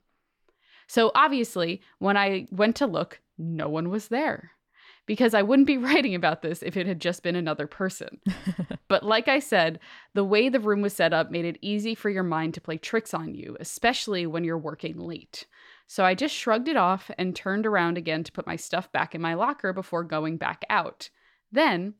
So obviously, when I went to look, no one was there. Because I wouldn't be writing about this if it had just been another person. but like I said, the way the room was set up made it easy for your mind to play tricks on you, especially when you're working late. So I just shrugged it off and turned around again to put my stuff back in my locker before going back out. Then